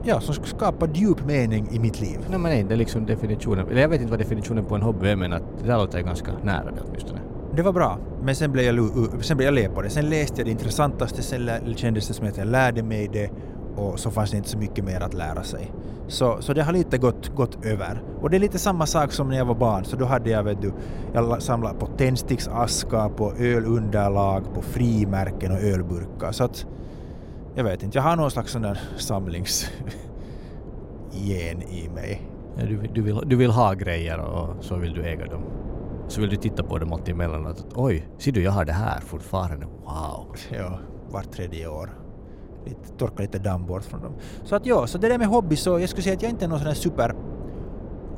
Ja, som skapar skapa djup mening i mitt liv. Nej, men nej, det är liksom definitionen. Eller jag vet inte vad definitionen på en hobby är, men att det där låter jag ganska nära. Det åtminstone. Det var bra. Men sen blev jag led le på det. Sen läste jag det intressantaste, sen kändes det som att jag lärde mig det. Och så fanns det inte så mycket mer att lära sig. Så, så det har lite gått, gått över. Och det är lite samma sak som när jag var barn. Så Då hade jag, vet du, jag samlat på tändsticksaskar, på ölunderlag, på frimärken och ölburkar. Jag vet inte. Jag har någon slags sån där samlings-gen i mig. Ja, du, du, vill, du vill ha grejer och så vill du äga dem. Och Så vill du titta på dem alltid emellanåt. Att, Oj, ser du, jag har det här fortfarande. Wow. Ja, vart tredje år. Litt, torka lite damm bort från dem. Så, att, ja, så det är med hobby. Så jag skulle säga att jag inte är någon sån här super